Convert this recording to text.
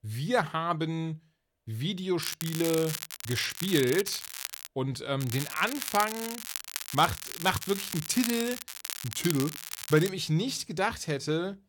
wir haben Videospiele gespielt und ähm, den Anfang macht macht wirklich ein Titel, ein Titel, bei dem ich nicht gedacht hätte,